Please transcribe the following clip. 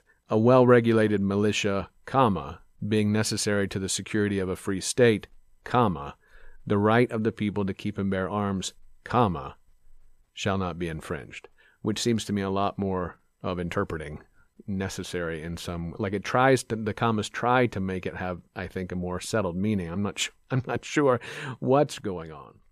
a well-regulated militia comma being necessary to the security of a free state comma the right of the people to keep and bear arms comma shall not be infringed, which seems to me a lot more of interpreting. Necessary in some like it tries to the commas try to make it have I think a more settled meaning I'm not su- I'm not sure what's going on